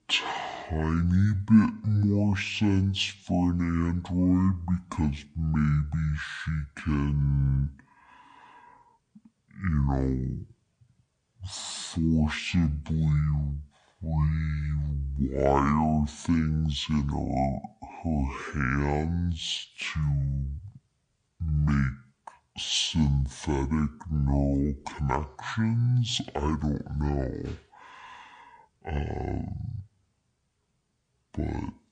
tiny bit more sense for an android because maybe she can, you know, forcibly rewire things in her her hands to make synthetic neural connections. I don't know, um, but